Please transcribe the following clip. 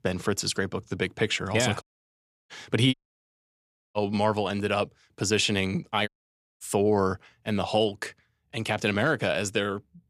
Ben Fritz's great book, The Big Picture, also yeah. called but he how Marvel ended up positioning Iron Thor and the Hulk and Captain America as their